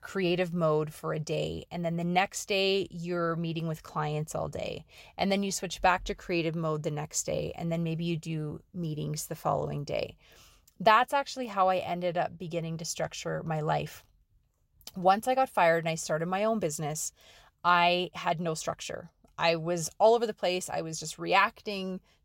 creative mode for a day and then the next day you're meeting with clients all day and then you switch back to creative mode the next day and then maybe you do meetings the following day that's actually how i ended up beginning to structure my life once I got fired and I started my own business, I had no structure. I was all over the place. I was just reacting